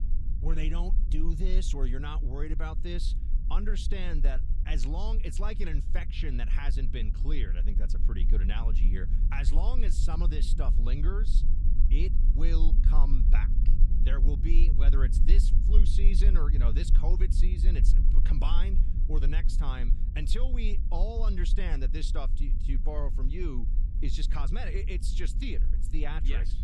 where they don't do this or you're not worried about this understand that as long it's like an infection that hasn't been cleared i think that's a pretty good analogy here as long as some of this stuff lingers it will come back there will be, whether it's this flu season or, you know, this COVID season, it's combined, or the next time, until we all understand that this stuff to, to borrow from you is just cosmetic. It's just theater. It's theatrics.